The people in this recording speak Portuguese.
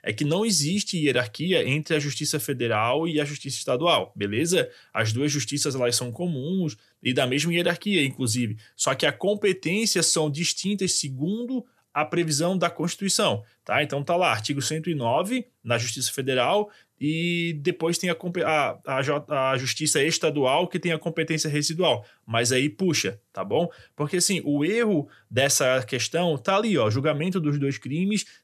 É que não existe hierarquia entre a Justiça Federal e a Justiça Estadual, beleza? As duas justiças lá são comuns e da mesma hierarquia, inclusive. Só que a competência são distintas, segundo a previsão da Constituição, tá? Então tá lá, artigo 109, na Justiça Federal, e depois tem a, a, a, a justiça estadual que tem a competência residual, mas aí puxa, tá bom? Porque assim, o erro dessa questão tá ali, ó, julgamento dos dois crimes